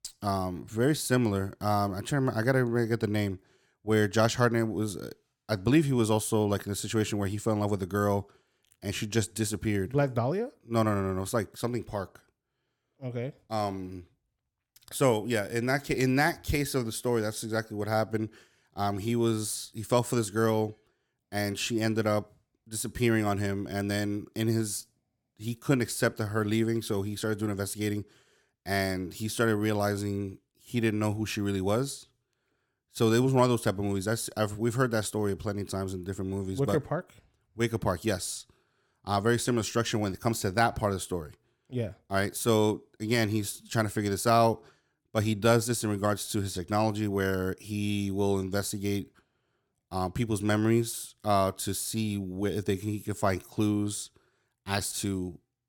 um, very similar um i remember, i got to get the name where Josh Hartnett was uh, i believe he was also like in a situation where he fell in love with a girl and she just disappeared black dahlia no no no no, no. it's like something park okay um so yeah in that ca- in that case of the story that's exactly what happened um he was he fell for this girl and she ended up disappearing on him and then in his he couldn't accept her leaving so he started doing investigating and he started realizing he didn't know who she really was so it was one of those type of movies That's, I've, we've heard that story plenty of times in different movies wake up park? park yes uh, very similar structure when it comes to that part of the story yeah all right so again he's trying to figure this out but he does this in regards to his technology where he will investigate um, people's memories uh, to see where, if they can, he can find clues as to